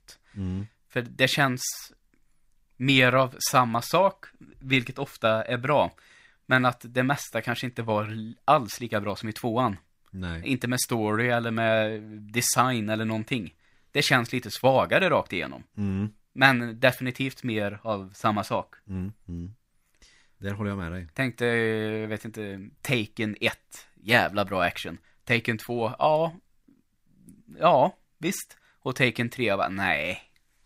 Mm. För det känns mer av samma sak. Vilket ofta är bra. Men att det mesta kanske inte var alls lika bra som i tvåan. Nej. Inte med story eller med design eller någonting. Det känns lite svagare rakt igenom. Mm. Men definitivt mer av samma sak. Mm. Mm. Där håller jag med dig. Tänkte, jag vet inte, taken 1. Jävla bra action. Taken 2, ja. Ja, visst. Och Taken 3, ja, nej.